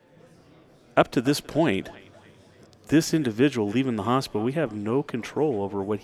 Up to this point, this individual leaving the hospital, we have no control over what